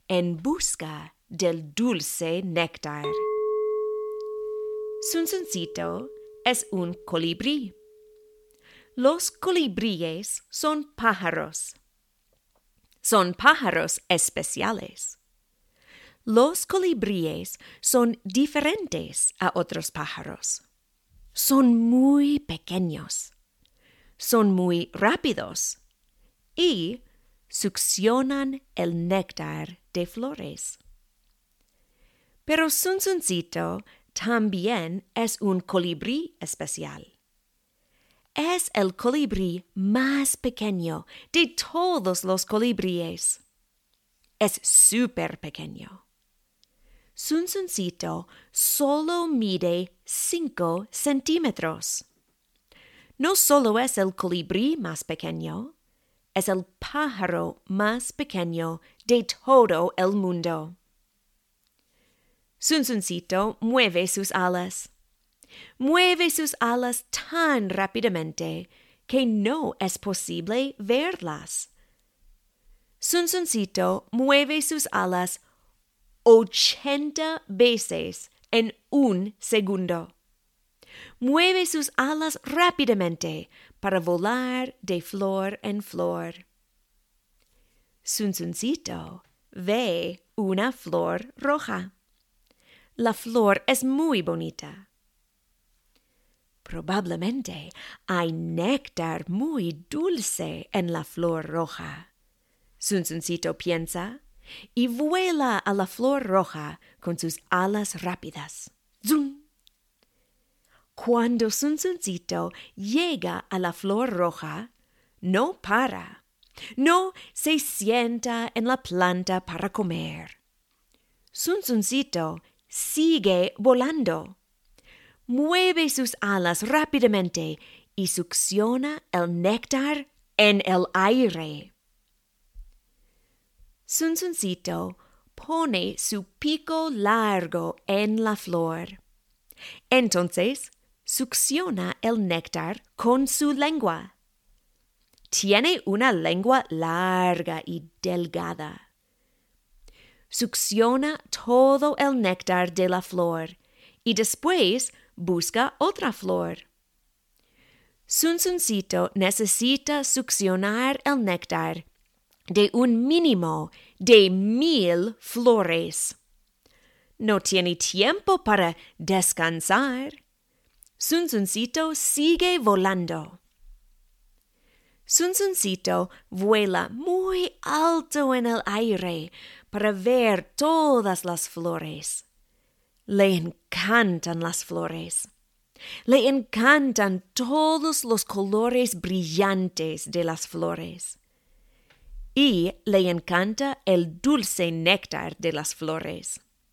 en busca del dulce néctar. Sunsuncito es un colibrí. Los colibríes son pájaros. Son pájaros especiales. Los colibríes son diferentes a otros pájaros. Son muy pequeños. Son muy rápidos y succionan el néctar de flores. Pero sunsuncito también es un colibrí especial. Es el colibrí más pequeño de todos los colibríes. Es súper pequeño. Sunsuncito solo mide cinco centímetros. No solo es el colibrí más pequeño, es el pájaro más pequeño de todo el mundo. Sunsuncito mueve sus alas. Mueve sus alas tan rápidamente que no es posible verlas. Sunsuncito mueve sus alas ochenta veces en un segundo. Mueve sus alas rápidamente para volar de flor en flor. Sunsuncito ve una flor roja. La flor es muy bonita. Probablemente hay néctar muy dulce en la flor roja. Sunsuncito piensa y vuela a la flor roja con sus alas rápidas. ¡Zum! Cuando Sunsuncito llega a la flor roja, no para, no se sienta en la planta para comer. Sunsuncito sigue volando. Mueve sus alas rápidamente y succiona el néctar en el aire. Sunsuncito pone su pico largo en la flor. Entonces, succiona el néctar con su lengua. Tiene una lengua larga y delgada. Succiona todo el néctar de la flor y después, Busca otra flor. Sunsuncito necesita succionar el néctar de un mínimo de mil flores. No tiene tiempo para descansar. Sunsuncito sigue volando. Sunsuncito vuela muy alto en el aire para ver todas las flores. Le encantan las flores. Le encantan todos los colores brillantes de las flores. Y le encanta el dulce néctar de las flores.